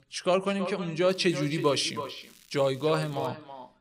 چیکار کنیم که اونجا چجوری باشیم جایگاه ما